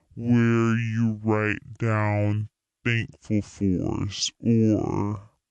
where you write down thankful for's or